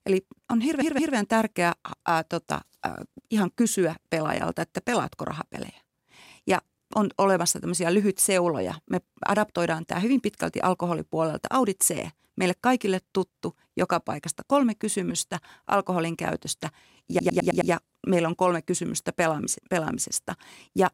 Eli on hirveän tärkeää tota, ihan kysyä pelaajalta, että pelaatko rahapelejä. Ja on olemassa tämmöisiä lyhyt seuloja. Me adaptoidaan tämä hyvin pitkälti alkoholipuolelta. Audit C, meille kaikille tuttu, joka paikasta kolme kysymystä alkoholin käytöstä ja Meillä on kolme kysymystä pelaamisesta. Ja